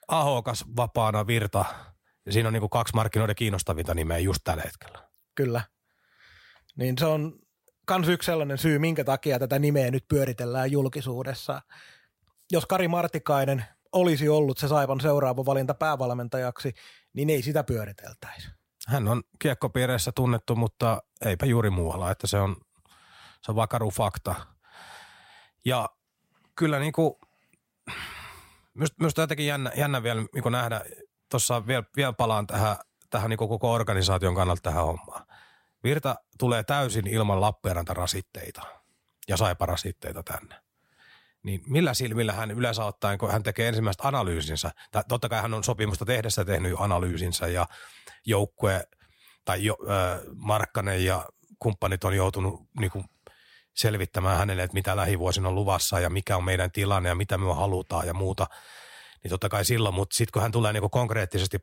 Ahokas Vapaana Virta. Siinä on niinku kaksi markkinoiden kiinnostavinta nimeä just tällä hetkellä. Kyllä. Niin se on myös yksi sellainen syy, minkä takia tätä nimeä nyt pyöritellään julkisuudessa. Jos Kari Martikainen... Olisi ollut se saipan seuraava valinta päävalmentajaksi, niin ei sitä pyöriteltäisi. Hän on kiekkopiireissä tunnettu, mutta eipä juuri muualla, että se on se on vakaru fakta. Ja kyllä, minusta on jotenkin jännä vielä niinku nähdä, tuossa vielä viel palaan tähän, tähän niinku koko organisaation kannalta tähän hommaan. Virta tulee täysin ilman lappeeranta rasitteita ja saipa rasitteita tänne niin millä silmillä hän yleensä ottaen, kun hän tekee ensimmäistä analyysinsä, totta kai hän on sopimusta tehdessä tehnyt jo analyysinsä, ja joukkue, tai Markkanen ja kumppanit on joutunut niin kuin selvittämään hänelle, että mitä lähivuosina on luvassa, ja mikä on meidän tilanne, ja mitä me halutaan ja muuta, niin totta kai silloin, mutta sitten kun hän tulee niin konkreettisesti